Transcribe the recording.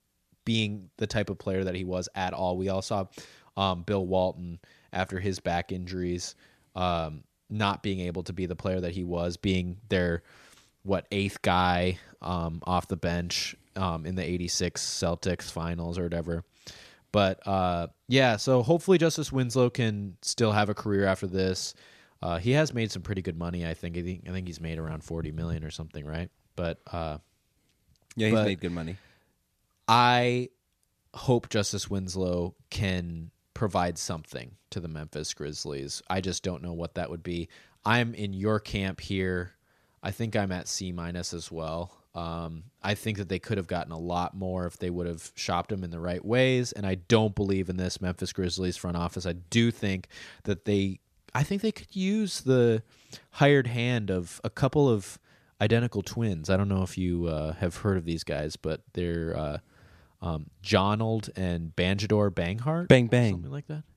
being the type of player that he was at all we all saw um, bill walton after his back injuries um, not being able to be the player that he was being their what eighth guy um, off the bench um, in the 86 celtics finals or whatever but uh, yeah so hopefully justice winslow can still have a career after this uh, he has made some pretty good money I think. I think i think he's made around 40 million or something right but uh, yeah he's but, made good money I hope Justice Winslow can provide something to the Memphis Grizzlies. I just don't know what that would be. I'm in your camp here. I think I'm at C minus as well. Um, I think that they could have gotten a lot more if they would have shopped them in the right ways. And I don't believe in this Memphis Grizzlies front office. I do think that they, I think they could use the hired hand of a couple of identical twins. I don't know if you uh, have heard of these guys, but they're. Uh, um, Johnald and Banjador Banghart? Bang, bang. Something like that?